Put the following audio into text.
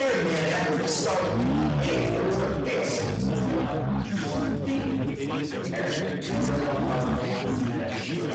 You're a mom, you love your children. Here's number six.